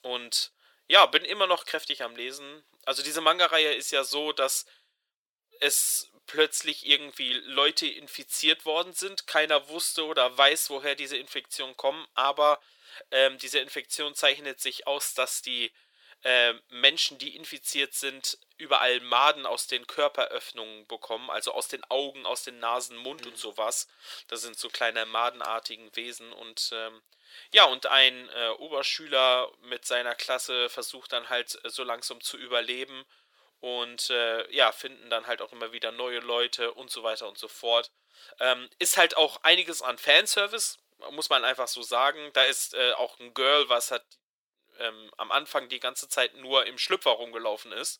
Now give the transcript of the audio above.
und ja, bin immer noch kräftig am Lesen. Also diese Mangareihe ist ja so, dass es plötzlich irgendwie Leute infiziert worden sind. Keiner wusste oder weiß, woher diese Infektion kommt. Aber ähm, diese Infektion zeichnet sich aus, dass die... Menschen, die infiziert sind, überall Maden aus den Körperöffnungen bekommen, also aus den Augen, aus den Nasen, Mund mhm. und sowas. Das sind so kleine Madenartigen Wesen und ähm, ja, und ein äh, Oberschüler mit seiner Klasse versucht dann halt äh, so langsam zu überleben und äh, ja, finden dann halt auch immer wieder neue Leute und so weiter und so fort. Ähm, ist halt auch einiges an Fanservice, muss man einfach so sagen. Da ist äh, auch ein Girl, was hat. Ähm, am Anfang die ganze Zeit nur im Schlüpfer rumgelaufen ist.